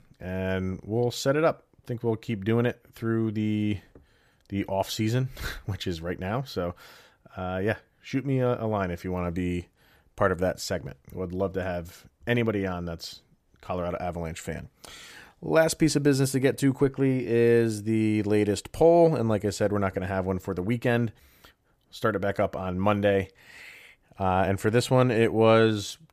and we'll set it up. I think we'll keep doing it through the the off season, which is right now. So uh, yeah, shoot me a, a line if you wanna be part of that segment. I would love to have anybody on that's Colorado Avalanche fan. Last piece of business to get to quickly is the latest poll, and like I said, we're not going to have one for the weekend. Start it back up on Monday, uh, and for this one, it was